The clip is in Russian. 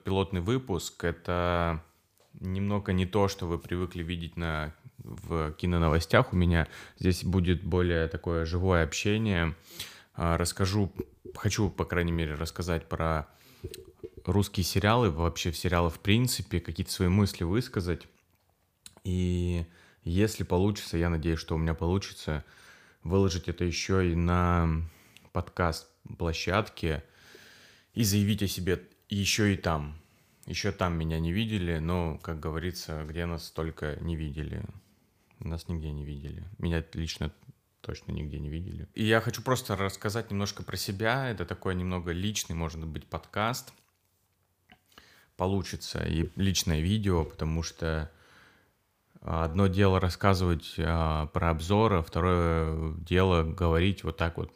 пилотный выпуск. Это немного не то, что вы привыкли видеть на... в киноновостях у меня. Здесь будет более такое живое общение. Расскажу, хочу, по крайней мере, рассказать про русские сериалы, вообще в сериалы в принципе, какие-то свои мысли высказать. И если получится, я надеюсь, что у меня получится выложить это еще и на подкаст, площадке и заявить о себе еще и там еще там меня не видели но как говорится где нас только не видели нас нигде не видели меня лично точно нигде не видели и я хочу просто рассказать немножко про себя это такой немного личный может быть подкаст получится и личное видео потому что Одно дело рассказывать а, про обзоры, а второе дело говорить вот так вот